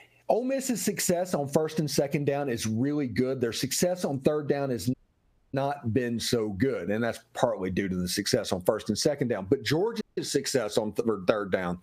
Ole Miss's success on first and second down is really good. Their success on third down has not been so good. And that's partly due to the success on first and second down. But George's success on th- third down